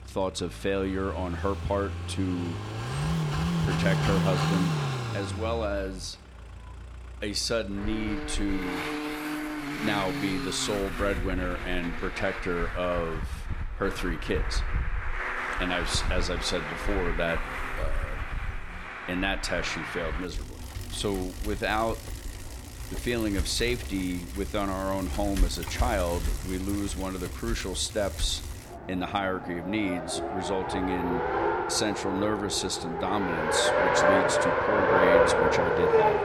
thoughts of failure on her part to protect her husband, as well as a sudden need to now be the sole breadwinner and protector of her three kids. And I've, as I've said before, that uh, in that test she failed miserably. So without. The feeling of safety within our own home as a child, we lose one of the crucial steps in the hierarchy of needs, resulting in central nervous system dominance, which leads to poor grades, which I did have,